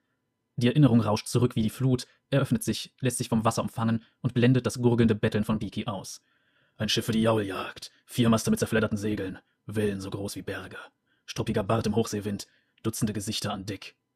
Die Erinnerung rauscht zurück wie die Flut, eröffnet sich, lässt sich vom Wasser umfangen und blendet das gurgelnde Betteln von Biki aus. Ein Schiff für die Jauljagd, Viermaster mit zerfledderten Segeln, Wellen so groß wie Berge. Struppiger Bart im Hochseewind, Dutzende Gesichter an Dick.